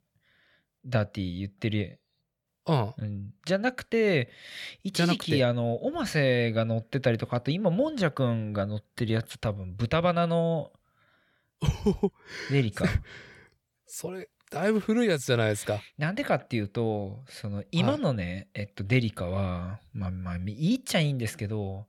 ダーティー言ってるうん、じゃなくて、一時期、あの、オマセが乗ってたりとか、あと、今、もんじゃくんが乗ってるやつ、多分ん、豚バナの、デリカ。それ、だいぶ古いやつじゃないですか。なんでかっていうと、その、今のね、えっと、デリカは、まあまあ、いいっちゃいいんですけど